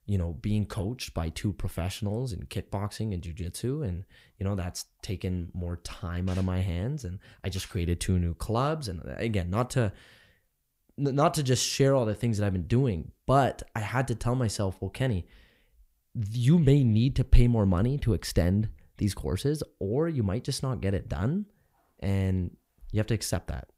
you know, being coached by two professionals in kickboxing and jujitsu, and you know that's taken more time out of my hands, and I just created two new clubs, and again, not to, not to just share all the things that I've been doing, but I had to tell myself, well, Kenny, you may need to pay more money to extend these courses, or you might just not get it done, and you have to accept that,